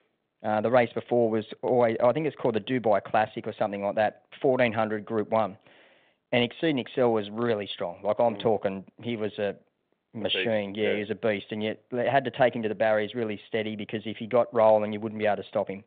uh, the race before was always, I think it's called the Dubai Classic or something like that, 1400 Group 1. And exceeding Excel was really strong. Like I'm mm. talking, he was a machine. A beast, yeah, yeah, he was a beast. And yet it had to take him to the barriers really steady because if he got rolling, you wouldn't be able to stop him.